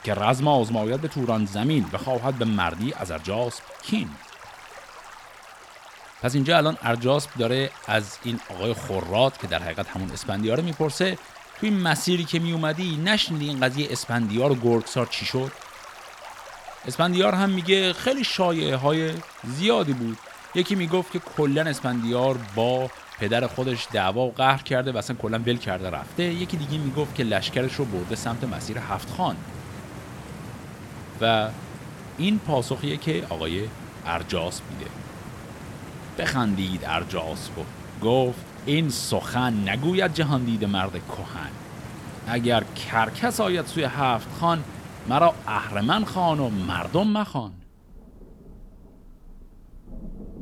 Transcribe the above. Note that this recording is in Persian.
که رزم آزماید به توران زمین بخواهد به مردی از ارجاسب کین پس اینجا الان ارجاسب داره از این آقای خورات که در حقیقت همون اسپندیاره میپرسه توی این مسیری که می اومدی نشنیدی این قضیه اسپندیار و گرگسار چی شد؟ اسپندیار هم میگه خیلی شایعه های زیادی بود یکی میگفت که کلا اسپندیار با پدر خودش دعوا و قهر کرده و اصلا کلا ول کرده رفته یکی دیگه میگفت که لشکرش رو برده سمت مسیر هفت خان و این پاسخیه که آقای ارجاس میده بخندید ارجاس گفت این سخن نگوید جهان دید مرد کهن اگر کرکس آید سوی هفت خان مرا اهرمن خان و مردم مخان